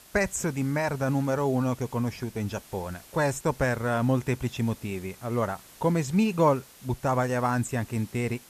pezzo di merda numero uno che ho conosciuto in Giappone. Questo per molteplici motivi. Allora, come Smigol, buttava gli avanzi anche interi,